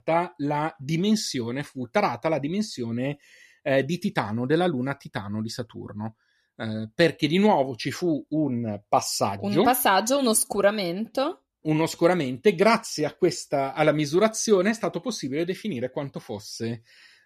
la dimensione, fu tarata la dimensione eh, di Titano, della Luna Titano di Saturno, eh, perché di nuovo ci fu un passaggio. Un passaggio, un oscuramento. Un oscuramento. Grazie a questa alla misurazione è stato possibile definire quanto fosse, eh,